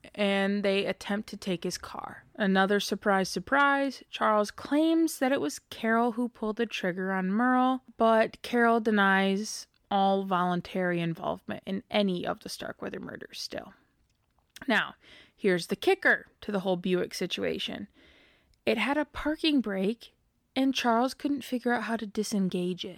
and they attempt to take his car. Another surprise, surprise. Charles claims that it was Carol who pulled the trigger on Merle, but Carol denies all voluntary involvement in any of the Starkweather murders still now here's the kicker to the whole buick situation it had a parking brake and charles couldn't figure out how to disengage